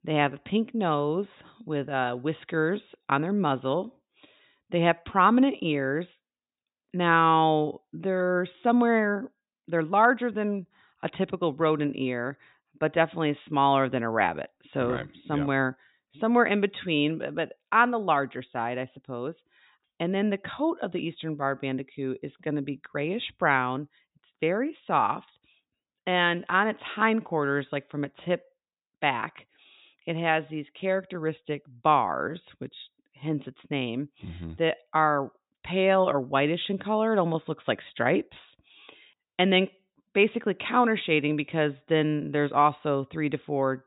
they have a pink nose with uh, whiskers on their muzzle they have prominent ears now they're somewhere they're larger than a typical rodent ear but definitely smaller than a rabbit so right. somewhere yeah. somewhere in between but on the larger side i suppose and then the coat of the eastern barred bandicoot is going to be grayish brown it's very soft and on its hindquarters like from its hip back it has these characteristic bars, which hence its name, mm-hmm. that are pale or whitish in color. It almost looks like stripes, and then basically counter shading because then there's also three to four